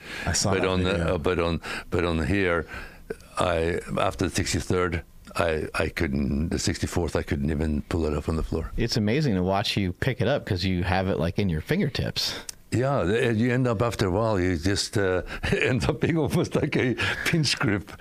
I saw it. But that on video. the uh, but on but on here. I after the sixty third, I I couldn't the sixty fourth I couldn't even pull it up on the floor. It's amazing to watch you pick it up because you have it like in your fingertips. Yeah, the, you end up after a while, you just uh, end up being almost like a pinch grip.